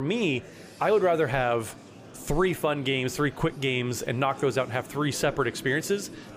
me, I would rather have three fun games, three quick games, and knock those out and have three separate experiences